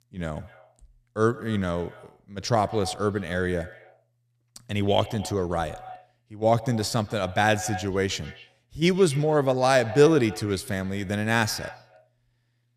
you know, er, you know, metropolis urban area, and he walked into a riot. He walked into something, a bad situation. He was more of a liability to his family than an asset.